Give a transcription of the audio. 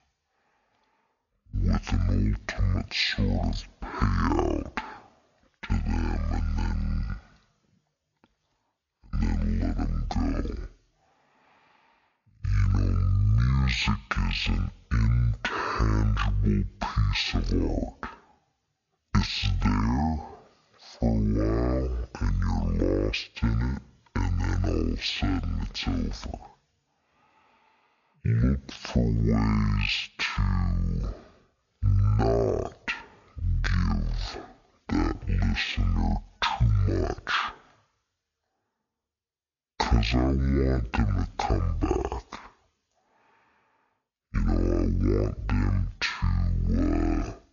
with an ultimate sort of payout to them and then and then let them go. You know, music is an intangible piece of art. It's there for a while and you're lost in it and then all of a sudden it's over. Look for ways to not give that listener too much cuz I want them to come back. You know, I want them to uh,